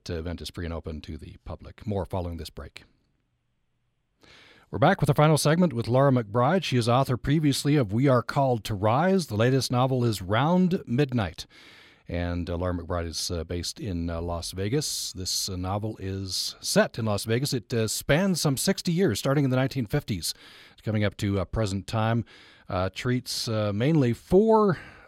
uh, event is free and open to the public more following this break we're back with a final segment with laura mcbride. she is author previously of we are called to rise. the latest novel is round midnight. and uh, laura mcbride is uh, based in uh, las vegas. this uh, novel is set in las vegas. it uh, spans some 60 years starting in the 1950s, it's coming up to uh, present time. it uh, treats uh, mainly four